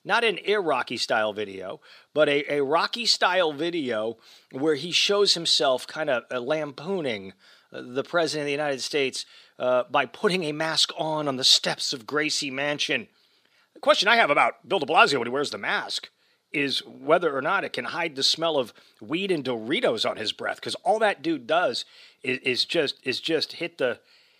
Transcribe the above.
an Air Rocky style video, but a, a Rocky style video where he shows himself kind of lampooning the president of the United States uh, by putting a mask on on the steps of Gracie Mansion. The question I have about Bill De Blasio when he wears the mask is whether or not it can hide the smell of weed and Doritos on his breath, because all that dude does is, is just is just hit